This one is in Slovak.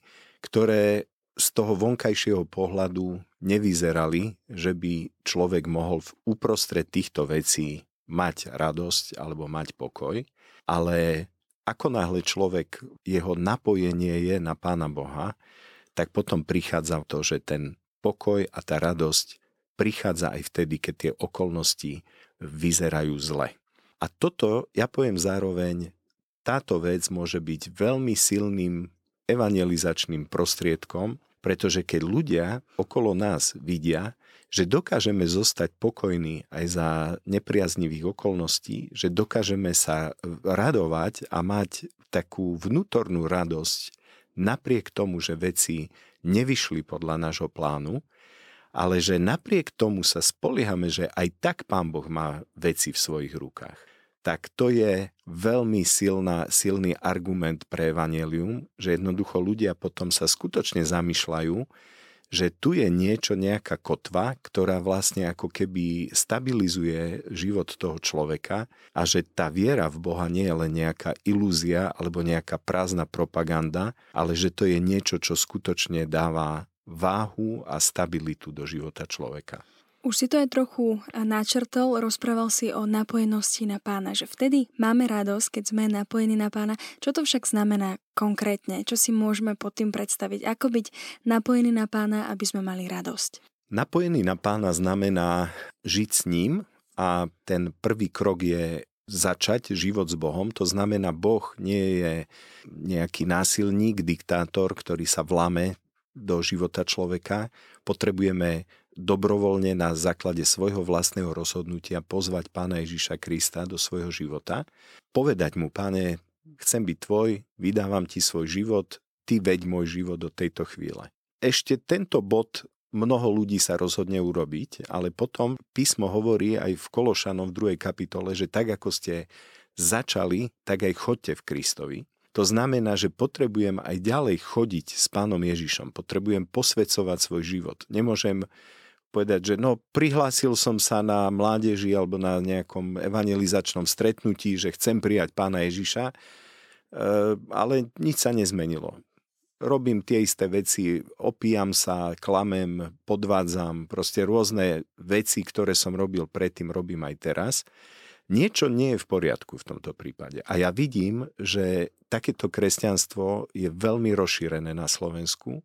ktoré z toho vonkajšieho pohľadu nevyzerali, že by človek mohol v uprostred týchto vecí mať radosť alebo mať pokoj. Ale ako náhle človek, jeho napojenie je na Pána Boha, tak potom prichádza to, že ten pokoj a tá radosť prichádza aj vtedy, keď tie okolnosti vyzerajú zle. A toto, ja poviem zároveň, táto vec môže byť veľmi silným evangelizačným prostriedkom, pretože keď ľudia okolo nás vidia, že dokážeme zostať pokojní aj za nepriaznivých okolností, že dokážeme sa radovať a mať takú vnútornú radosť napriek tomu, že veci nevyšli podľa nášho plánu, ale že napriek tomu sa spoliehame, že aj tak pán Boh má veci v svojich rukách tak to je veľmi silná, silný argument pre Evangelium, že jednoducho ľudia potom sa skutočne zamýšľajú, že tu je niečo, nejaká kotva, ktorá vlastne ako keby stabilizuje život toho človeka a že tá viera v Boha nie je len nejaká ilúzia alebo nejaká prázdna propaganda, ale že to je niečo, čo skutočne dáva váhu a stabilitu do života človeka. Už si to aj trochu načrtol, rozprával si o napojenosti na pána, že vtedy máme radosť, keď sme napojení na pána. Čo to však znamená konkrétne? Čo si môžeme pod tým predstaviť? Ako byť napojený na pána, aby sme mali radosť? Napojený na pána znamená žiť s ním a ten prvý krok je začať život s Bohom. To znamená, Boh nie je nejaký násilník, diktátor, ktorý sa vlame do života človeka, potrebujeme dobrovoľne na základe svojho vlastného rozhodnutia pozvať Pána Ježiša Krista do svojho života, povedať mu, Pane, chcem byť Tvoj, vydávam Ti svoj život, Ty veď môj život do tejto chvíle. Ešte tento bod mnoho ľudí sa rozhodne urobiť, ale potom písmo hovorí aj v Kološanom v druhej kapitole, že tak ako ste začali, tak aj chodte v Kristovi. To znamená, že potrebujem aj ďalej chodiť s pánom Ježišom. Potrebujem posvedcovať svoj život. Nemôžem povedať, že no, prihlásil som sa na mládeži alebo na nejakom evangelizačnom stretnutí, že chcem prijať pána Ježiša, ale nič sa nezmenilo. Robím tie isté veci, opijam sa, klamem, podvádzam, proste rôzne veci, ktoré som robil predtým, robím aj teraz. Niečo nie je v poriadku v tomto prípade. A ja vidím, že takéto kresťanstvo je veľmi rozšírené na Slovensku.